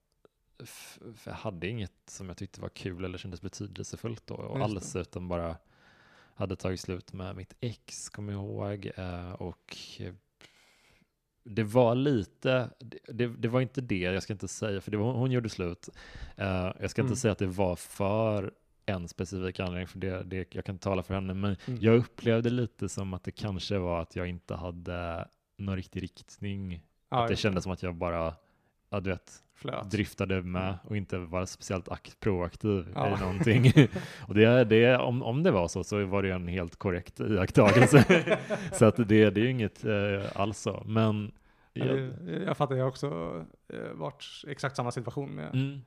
f- för jag hade inget som jag tyckte var kul eller kändes betydelsefullt då, och ja, alls, det. utan bara hade tagit slut med mitt ex, kom jag ihåg och Det var lite det, det var inte det, jag ska inte säga, för det var, hon gjorde slut. Jag ska inte mm. säga att det var för, en specifik anledning, för det, det jag kan inte tala för henne, men mm. jag upplevde lite som att det kanske var att jag inte hade någon riktig riktning, ja, att det kändes det. som att jag bara jag vet, Flöt. driftade med och inte var speciellt akt, proaktiv ja. i någonting. och det, det, om, om det var så så var det en helt korrekt iakttagelse, så att det, det är ju inget alls men eller, jag fattar, att jag har också varit exakt samma situation med